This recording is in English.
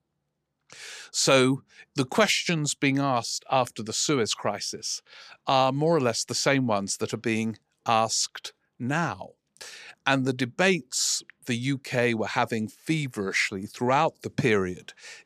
So, the questions being asked after the Suez crisis are more or less the same ones that are being asked now. And the debates the UK were having feverishly throughout the period